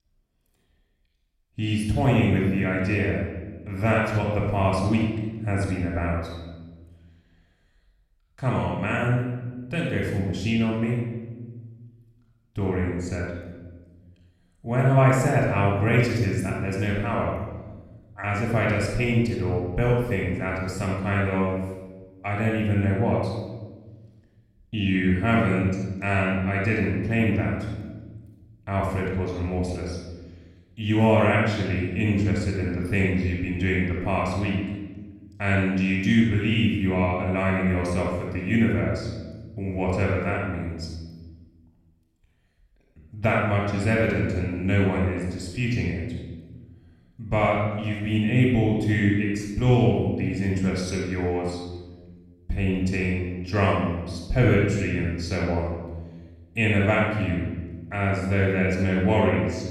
He's toying with the idea. That's what the past week has been about. Come on, man, don't go full machine on me. Dorian said. When have I said how great it is that there's no power? As if I just painted or built things out of some kind of. I don't even know what. You haven't, and I didn't claim that. Alfred was remorseless. You are actually interested in the things you've been doing the past week. And you do believe you are aligning yourself with the universe, whatever that means. That much is evident and no one is disputing it. But you've been able to explore these interests of yours painting, drums, poetry, and so on in a vacuum, as though there's no worries,